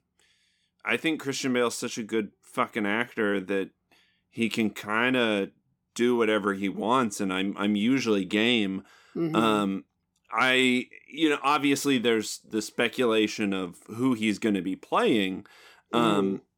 I think Christian Bale's such a good fucking actor that he can kind of do whatever he wants and I'm I'm usually game mm-hmm. um I, you know, obviously there's the speculation of who he's going to be playing, um, mm-hmm.